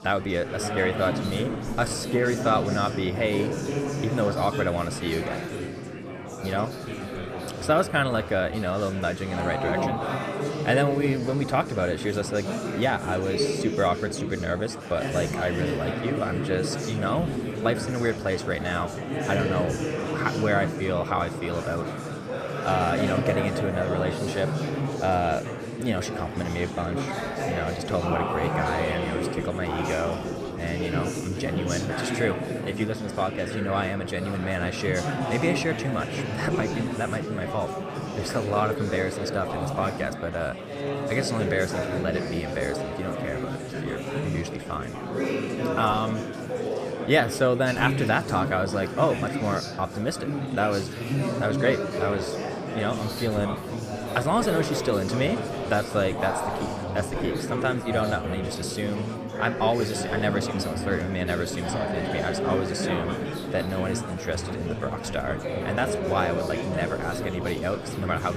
That would be a, a scary thought to me. A scary thought would not be, Hey, even though it was awkward, I want to see you again you know so that was kind of like a you know a little nudging in the right direction and then when we when we talked about it she was just like yeah i was super awkward super nervous but like i really like you i'm just you know life's in a weird place right now i don't know how, where i feel how i feel about uh, you know getting into another relationship uh, you know she complimented me a bunch you know just told me what a great guy i am you know just tickled my ego and you know i'm genuine which is true if you listen to this podcast, you know I am a genuine man. I share. Maybe I share too much. That might be that might be my fault. There's a lot of embarrassing stuff in this podcast, but uh, I guess it's only embarrassing if you let it be embarrassing. If you don't care about it, you're, you're usually fine. Um, yeah. So then after that talk, I was like, oh, much more optimistic. That was that was great. I was you know, I'm feeling as long as I know she's still into me. That's like that's the key. That's the key. Sometimes you don't know, and you just assume i'm always just i never assume someone's flirting with me i never assume someone's into me i just always assume that no one is interested in the brock star and that's why i would like never ask anybody out. Because no matter how